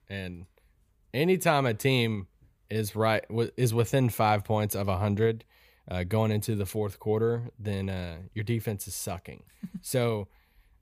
And anytime a team is right, is within five points of a 100 uh, going into the fourth quarter, then uh your defense is sucking. so